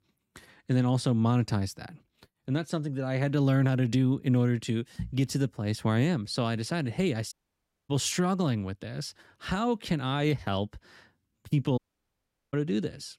and then also monetize that. And that's something that I had to learn how to do in order to get to the place where I am. So I decided, hey, I see people struggling with this. How can I help people how to do this?